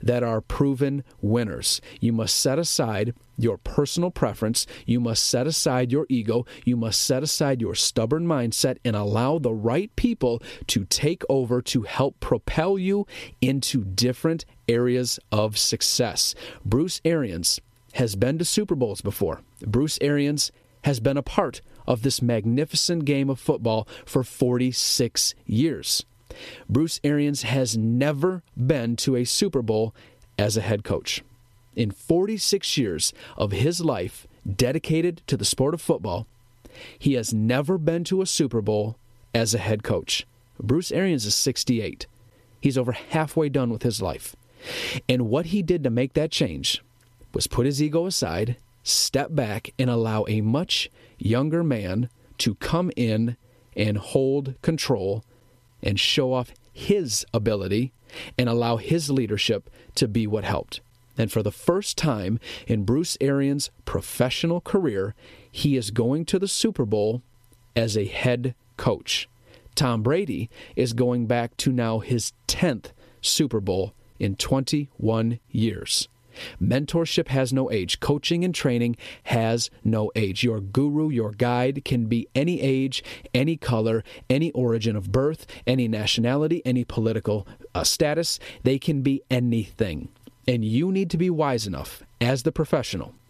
that are proven winners. You must set aside your personal preference. You must set aside your ego. You must set aside your stubborn mindset and allow the right people to take over to help propel you into different areas of success. Bruce Arians has been to Super Bowls before, Bruce Arians has been a part of this magnificent game of football for 46 years. Bruce Arians has never been to a Super Bowl as a head coach. In 46 years of his life dedicated to the sport of football, he has never been to a Super Bowl as a head coach. Bruce Arians is 68. He's over halfway done with his life. And what he did to make that change was put his ego aside, step back, and allow a much younger man to come in and hold control and show off. His ability and allow his leadership to be what helped. And for the first time in Bruce Arians' professional career, he is going to the Super Bowl as a head coach. Tom Brady is going back to now his 10th Super Bowl in 21 years. Mentorship has no age. Coaching and training has no age. Your guru, your guide can be any age, any color, any origin of birth, any nationality, any political uh, status. They can be anything. And you need to be wise enough, as the professional,